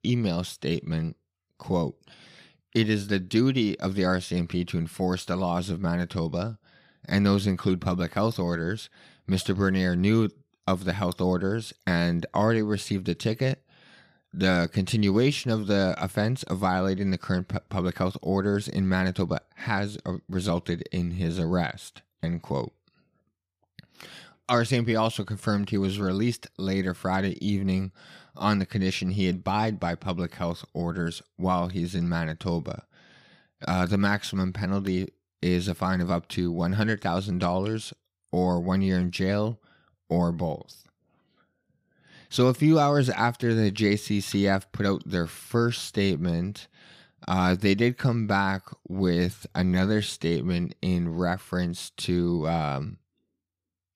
email statement, quote, it is the duty of the RCMP to enforce the laws of Manitoba and those include public health orders. Mr. Bernier knew of the health orders and already received a ticket the continuation of the offense of violating the current pu- public health orders in manitoba has a- resulted in his arrest end quote rsmp also confirmed he was released later friday evening on the condition he abide by public health orders while he's in manitoba uh, the maximum penalty is a fine of up to $100,000 or one year in jail or both. So, a few hours after the JCCF put out their first statement, uh, they did come back with another statement in reference to um,